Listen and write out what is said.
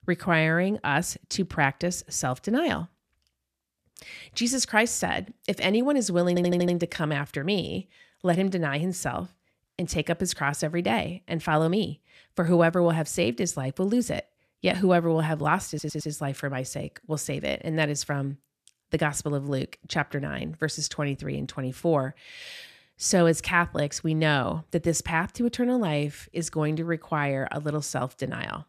requiring us to practice self denial. Jesus Christ said, If anyone is willing to come after me, let him deny himself and take up his cross every day and follow me. For whoever will have saved his life will lose it, yet whoever will have lost his life for my sake will save it. And that is from the Gospel of Luke, chapter 9, verses 23 and 24. So, as Catholics, we know that this path to eternal life is going to require a little self denial.